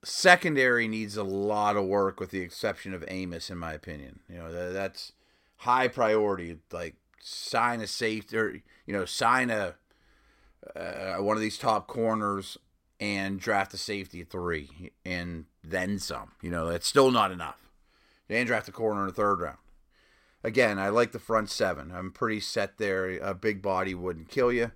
secondary needs a lot of work with the exception of amos in my opinion you know that's high priority like sign a safe or you know sign a uh, one of these top corners and draft a safety three and then some. You know, that's still not enough. And draft a corner in the third round. Again, I like the front seven. I'm pretty set there. A big body wouldn't kill you.